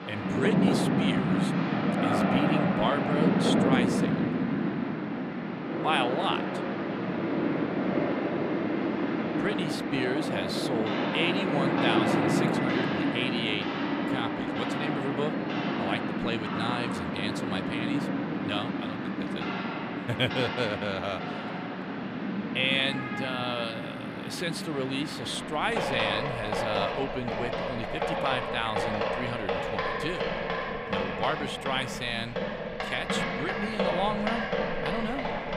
And Britney Spears is beating Barbara Streisand. By a lot. Britney Spears has sold 81,688 copies. What's the name of her book? I Like to Play with Knives and Dance in My Panties. No, I don't think that's it. and uh, since the release, of Streisand has uh, opened with only 55,322. Now, will Barbara Streisand catch Britney in the long run? I don't know.